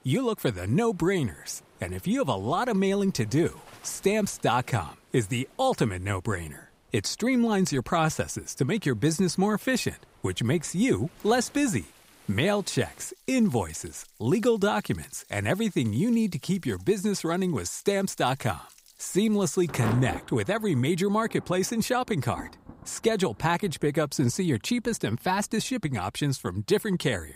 you look for the no-brainers and if you have a lot of mailing to do stamps.com is the ultimate no-brainer it streamlines your processes to make your business more efficient which makes you less busy mail checks invoices legal documents and everything you need to keep your business running with stamps.com Seamlessly connect with every major marketplace and shopping cart. Schedule package pickups and see your cheapest and fastest shipping options from different